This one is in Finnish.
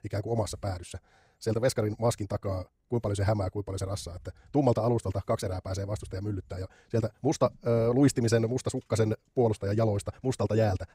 ikään kuin omassa päädyssä. Sieltä veskarin maskin takaa, kuinka paljon se hämää, kuinka paljon se rassaa, että tummalta alustalta kaksi erää pääsee vastustaja myllyttää. ja sieltä musta ö, luistimisen, musta sukkasen puolustajan jaloista, mustalta jäältä